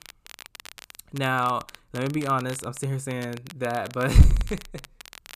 Now, let me be honest. I'm still saying that, but